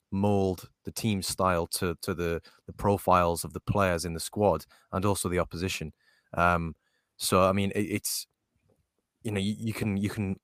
mold the team's style to to the the profiles of the players in the squad and also the opposition um, so i mean it, it's you know you, you can you can